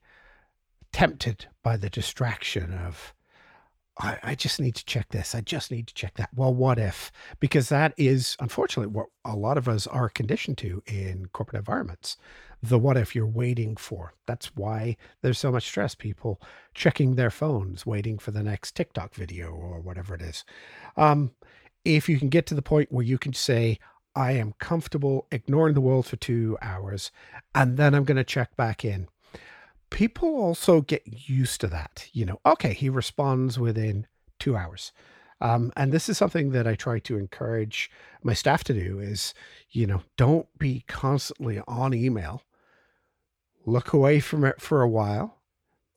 tempted by the distraction of, I, I just need to check this. I just need to check that. Well, what if? Because that is unfortunately what a lot of us are conditioned to in corporate environments. The what if you're waiting for. That's why there's so much stress. People checking their phones, waiting for the next TikTok video or whatever it is. Um, if you can get to the point where you can say, I am comfortable ignoring the world for two hours and then I'm going to check back in. People also get used to that. You know, okay, he responds within two hours. Um, and this is something that I try to encourage my staff to do is, you know, don't be constantly on email. Look away from it for a while.